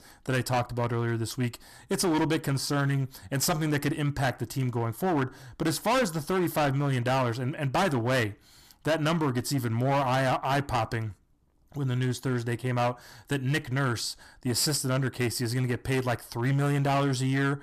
that i talked about earlier this week it's a little bit concerning and something that could impact the team going forward but as far as the 35 million dollars and, and by the way that number gets even more eye, eye popping when the news thursday came out that nick nurse the assistant under casey is going to get paid like $3 million a year